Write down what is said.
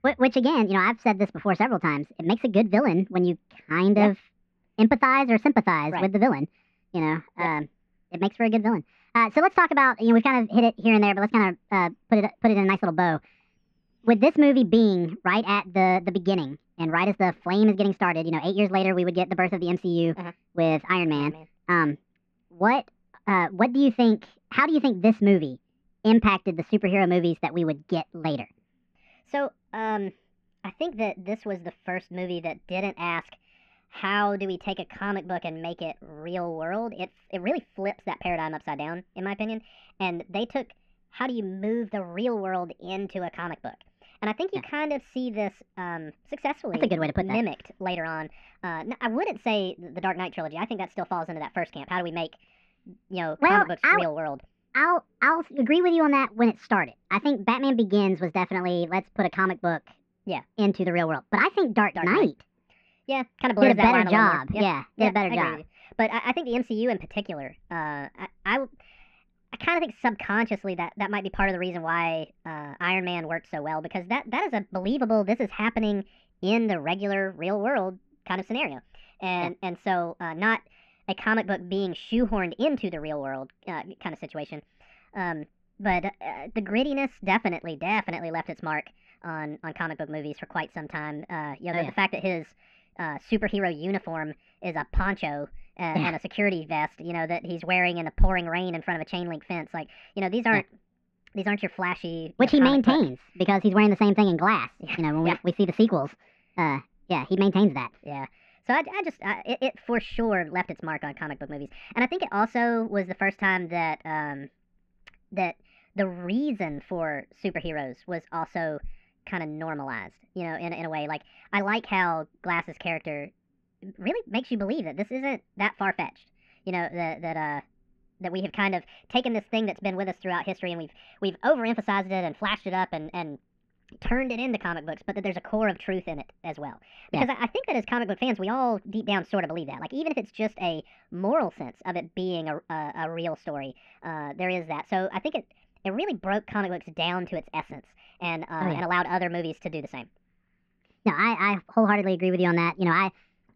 which again, you know, I've said this before several times. It makes a good villain when you kind yeah. of empathize or sympathize right. with the villain. You know, yeah. um, it makes for a good villain. Uh, so let's talk about. You know, we've kind of hit it here and there, but let's kind of uh, put it put it in a nice little bow. With this movie being right at the the beginning and right as the flame is getting started, you know, eight years later we would get the birth of the MCU uh-huh. with Iron Man. Iron Man. Um, what uh, what do you think? How do you think this movie impacted the superhero movies that we would get later? So, um, I think that this was the first movie that didn't ask. How do we take a comic book and make it real world? It f- it really flips that paradigm upside down, in my opinion. And they took how do you move the real world into a comic book? And I think you yeah. kind of see this um successfully. That's a good way to put mimicked that. later on. Uh now I wouldn't say the Dark Knight trilogy. I think that still falls into that first camp. How do we make? you know well, comic books I'll, real world i'll i'll agree with you on that when it started i think batman begins was definitely let's put a comic book yeah into the real world but i think dark, dark Knight, Knight yeah kind of blurs did a that better line a job yeah. yeah did yeah, a better I agree job but I, I think the mcu in particular uh, i i will, i kind of think subconsciously that that might be part of the reason why uh, Iron Man worked so well because that that is a believable this is happening in the regular real world kind of scenario. And yeah. and so uh, not a comic book being shoehorned into the real world uh, kind of situation. Um, but uh, the grittiness definitely definitely left its mark. On on comic book movies for quite some time, uh, you know the, oh, yeah. the fact that his uh, superhero uniform is a poncho uh, yeah. and a security vest, you know that he's wearing in the pouring rain in front of a chain link fence. Like, you know these aren't yeah. these aren't your flashy. Which you know, he comic maintains book. because he's wearing the same thing in glass. Yeah. You know when we yeah. we see the sequels, uh, yeah, he maintains that. Yeah. So I I just I, it it for sure left its mark on comic book movies. And I think it also was the first time that um that the reason for superheroes was also kind of normalized. You know, in in a way like I like how Glass's character really makes you believe that this isn't that far fetched. You know, that that uh that we have kind of taken this thing that's been with us throughout history, and we've we've overemphasized it and flashed it up and and turned it into comic books, but that there's a core of truth in it as well. Because yeah. I, I think that as comic book fans, we all deep down sort of believe that. Like even if it's just a moral sense of it being a a, a real story, uh, there is that. So I think it it really broke comic books down to its essence. And uh, oh, yeah. and allowed other movies to do the same. No, I I wholeheartedly agree with you on that. You know, I